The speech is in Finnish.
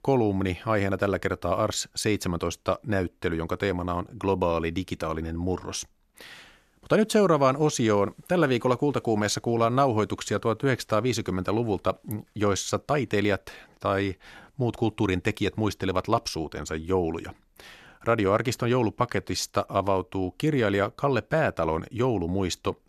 kolumni, aiheena tällä kertaa Ars 17 näyttely, jonka teemana on globaali digitaalinen murros. Mutta nyt seuraavaan osioon. Tällä viikolla kultakuumessa kuullaan nauhoituksia 1950-luvulta, joissa taiteilijat tai muut kulttuurin tekijät muistelevat lapsuutensa jouluja. Radioarkiston joulupaketista avautuu kirjailija Kalle Päätalon joulumuisto